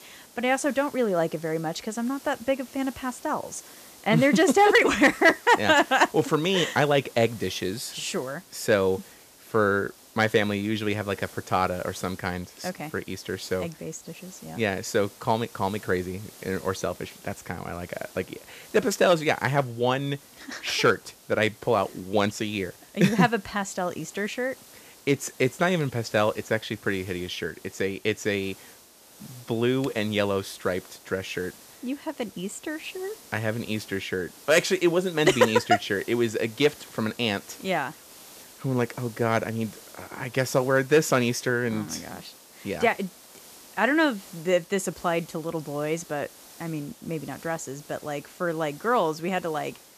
But I also don't really like it very much because I'm not that big a fan of pastels and they're just everywhere. yeah. Well, for me, I like egg dishes. Sure. So for. My family usually have like a frittata or some kind okay. for Easter. So egg-based dishes, yeah. Yeah. So call me call me crazy or selfish. That's kind of why I like it. like yeah. the pastels. Yeah, I have one shirt that I pull out once a year. You have a pastel Easter shirt. it's it's not even pastel. It's actually a pretty hideous shirt. It's a it's a blue and yellow striped dress shirt. You have an Easter shirt. I have an Easter shirt. Actually, it wasn't meant to be an Easter shirt. It was a gift from an aunt. Yeah. I'm like, oh, God, I mean, I guess I'll wear this on Easter. And, oh, my gosh. Yeah. yeah. I don't know if the, if this applied to little boys, but I mean, maybe not dresses, but like for like girls, we had to like